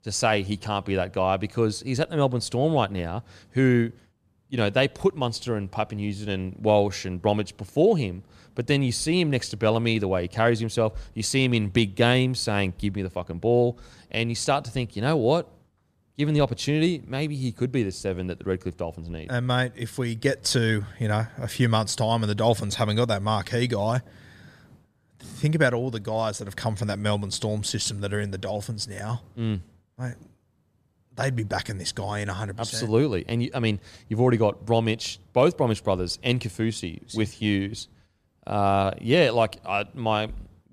to say he can't be that guy because he's at the Melbourne Storm right now. Who, you know, they put Munster and Papinuzin and Walsh and Bromwich before him, but then you see him next to Bellamy, the way he carries himself. You see him in big games, saying, "Give me the fucking ball," and you start to think, you know what? Given the opportunity, maybe he could be the seven that the Redcliffe Dolphins need. And mate, if we get to you know a few months' time and the Dolphins haven't got that marquee guy, think about all the guys that have come from that Melbourne Storm system that are in the Dolphins now. Mm. Mate, they'd be backing this guy in hundred percent. Absolutely. And you, I mean, you've already got Bromwich, both Bromwich brothers, and Kafusi with Hughes. Uh, yeah, like uh, my,